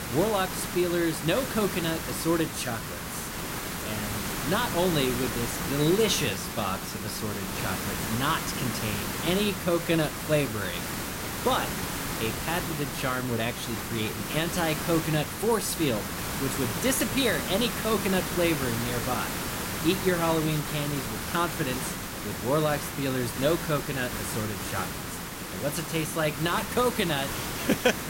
warlock spielers no coconut assorted chocolates and not only would this delicious box of assorted chocolates not contain any coconut flavoring but a patented charm would actually create an anti coconut force field which would disappear any coconut flavoring nearby eat your halloween candies with confidence with warlock spielers no coconut assorted chocolates and what's it taste like? Not coconut.